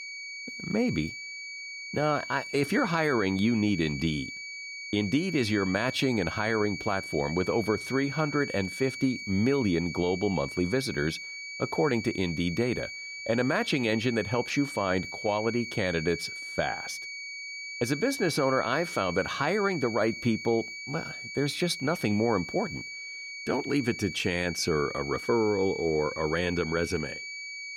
Maybe. Now, I, if you're hiring, you need indeed. Indeed is your matching and hiring platform with over 350 million global monthly visitors according to Indeed data and a matching engine that helps you find quality candidates fast. As a business owner, I've found that hiring the right people, well, there's just nothing more important. Don't leave it to chance or a referral or a random resume.